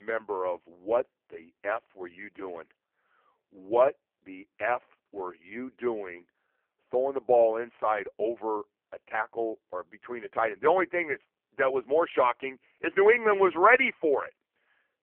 of what the F were you doing? What the F were you doing throwing the ball inside over a tackle or between a tight end? The only thing that's, that was more shocking is New England was ready for it.